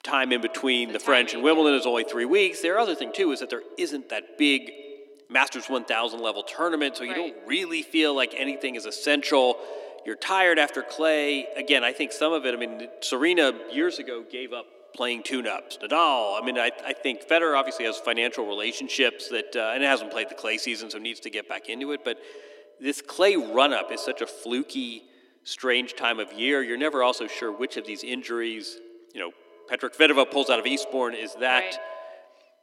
time in between the, the French timing, and Wimbledon yeah. is only three weeks. Their other thing too is that there isn't that big. Masters 1000 level tournament, so you right. don't really feel like anything is essential. You're tired after Clay. Again, I think some of it, I mean, Serena years ago gave up playing tune ups. Nadal, I mean, I, I think Federer obviously has financial relationships that, uh, and it hasn't played the Clay season, so needs to get back into it. But this Clay run up is such a fluky, strange time of year. You're never also sure which of these injuries, you know, Patrick Federer pulls out of Eastbourne. Is that. Right.